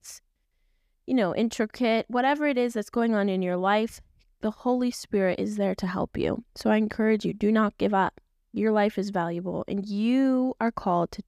you know, intricate, whatever it is that's going on in your life, the Holy Spirit is there to help you. So I encourage you, do not give up. Your life is valuable and you are called to